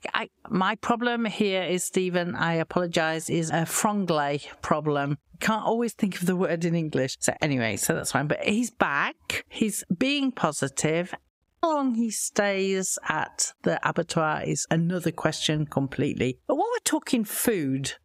I my problem here is Stephen, I apologize, is a franglais problem can't always think of the word in english so anyway so that's fine but he's back he's being positive how long he stays at the abattoir is another question completely but while we're talking food